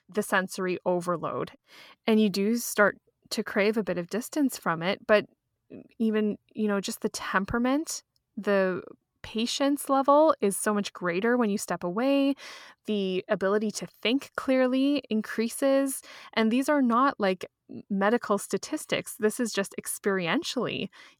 the sensory overload. And you do start to crave a bit of distance from it. But even, you know, just the temperament, the patience level is so much greater when you step away. The ability to think clearly increases. And these are not like, Medical statistics, this is just experientially,